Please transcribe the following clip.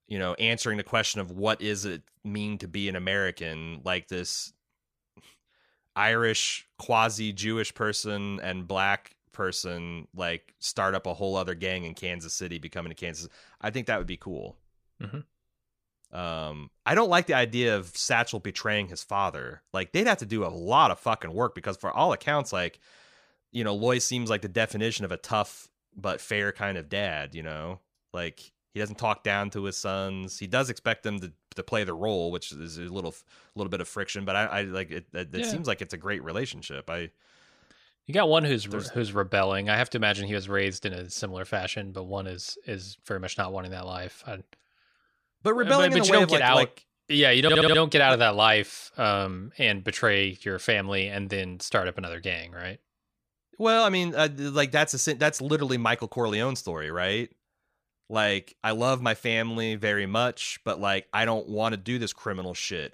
You know, answering the question of what is it mean to be an American, like this Irish, quasi Jewish person and black person, like start up a whole other gang in Kansas City becoming a Kansas. I think that would be cool. Mm-hmm. Um, I don't like the idea of Satchel betraying his father. Like they'd have to do a lot of fucking work because, for all accounts, like you know, Loy seems like the definition of a tough but fair kind of dad. You know, like he doesn't talk down to his sons. He does expect them to, to play the role, which is a little a little bit of friction. But I, I like it. It, yeah. it seems like it's a great relationship. I you got one who's who's rebelling. I have to imagine he was raised in a similar fashion, but one is is very much not wanting that life. I, but rebellion like, like, yeah you don't get out like, of that life um, and betray your family and then start up another gang right well i mean uh, like that's, a, that's literally michael corleone's story right like i love my family very much but like i don't want to do this criminal shit